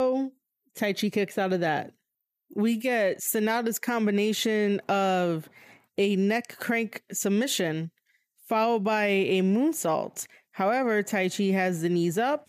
Tai Chi kicks out of that. We get Sonata's combination of a neck crank submission, followed by a moonsault. However, Tai Chi has the knees up